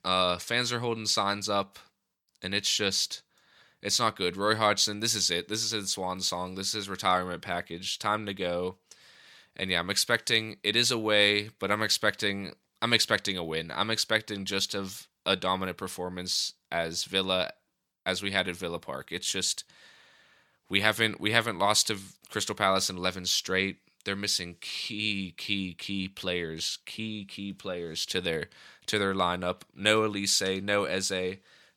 Uh, fans are holding signs up, and it's just—it's not good. Roy Hodgson, this is it. This is his swan song. This is retirement package. Time to go. And yeah, I'm expecting it is a way, but I'm expecting—I'm expecting a win. I'm expecting just of a, a dominant performance as Villa, as we had at Villa Park. It's just we haven't—we haven't lost to v- Crystal Palace in eleven straight. They're missing key, key, key players. Key, key players to their to their lineup. No Elise, no Eze,